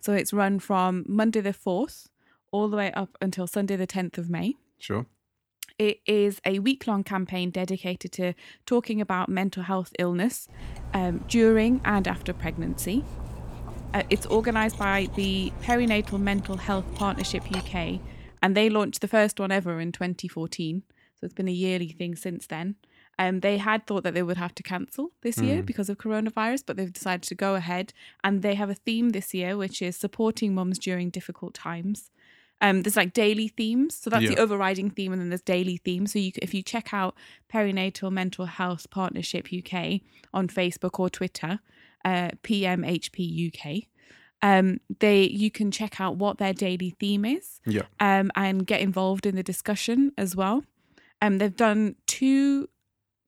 so it's run from monday the 4th all the way up until sunday the 10th of may sure it is a week long campaign dedicated to talking about mental health illness um, during and after pregnancy. Uh, it's organised by the Perinatal Mental Health Partnership UK, and they launched the first one ever in 2014. So it's been a yearly thing since then. And um, they had thought that they would have to cancel this mm. year because of coronavirus, but they've decided to go ahead. And they have a theme this year, which is supporting mums during difficult times. Um, there's like daily themes, so that's yeah. the overriding theme, and then there's daily themes. So you, if you check out Perinatal Mental Health Partnership UK on Facebook or Twitter, uh, PMHP UK, um, they, you can check out what their daily theme is, yeah, um, and get involved in the discussion as well. And um, they've done two.